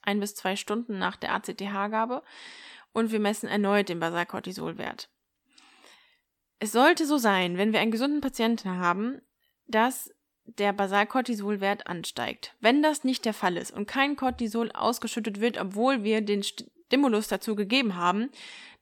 1 bis 2 Stunden nach der ACTH Gabe und wir messen erneut den Basalkortisolwert. Es sollte so sein, wenn wir einen gesunden Patienten haben, dass der Basalkortisolwert ansteigt. Wenn das nicht der Fall ist und kein Cortisol ausgeschüttet wird, obwohl wir den St- dazu gegeben haben,